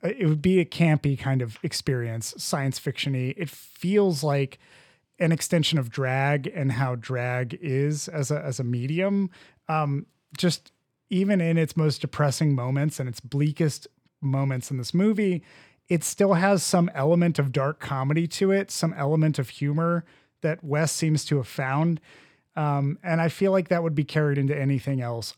Uh, it would be a campy kind of experience, science fictiony. It feels like an extension of drag and how drag is as a as a medium. Um, just even in its most depressing moments and its bleakest moments in this movie, it still has some element of dark comedy to it, some element of humor that West seems to have found. Um, and I feel like that would be carried into anything else.